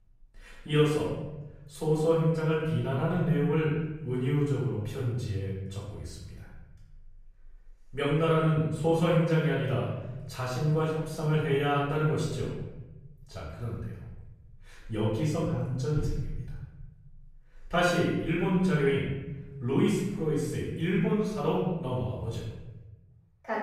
이어서 소서행장을 비난하는 내용을 은유적으로 편지에 적고 있습니다 명나라는 소서행장이 아니라 자신과 협상을 해야 한다는 것이죠 자 그런데요 여기서 반전이 생깁니다 다시 일본 자료인 로이스 프로이스의 일본사로 넘어가 보죠.